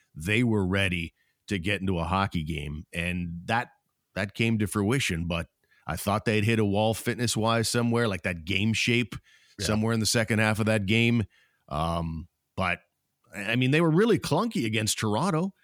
They were ready to get into a hockey game. and that that came to fruition, but I thought they'd hit a wall fitness wise somewhere, like that game shape yeah. somewhere in the second half of that game um but i mean they were really clunky against toronto